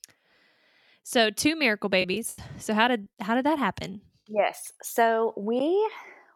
So two miracle babies. So how did how did that happen? Yes. So we